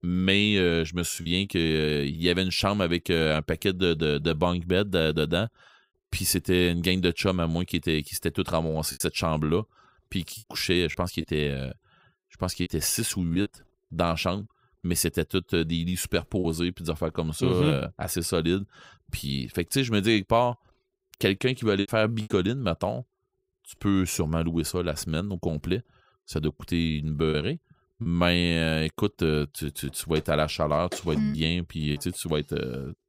mais euh, je me souviens qu'il euh, y avait une chambre avec euh, un paquet de, de, de bunk bed euh, dedans puis c'était une gang de chums à moi qui était qui s'était tout remboursé cette chambre là puis qui couchait je pense qu'il était euh, je pense qu'il était six ou 8 dans la chambre, mais c'était tout euh, des lits superposés, puis des affaires comme ça, mm-hmm. euh, assez solides. Puis, tu sais, je me dis quelque quelqu'un qui veut aller faire bicoline, mettons, tu peux sûrement louer ça la semaine au complet. Ça doit coûter une beurrée. Mais euh, écoute, euh, tu, tu, tu vas être à la chaleur, tu vas être mm. bien, puis tu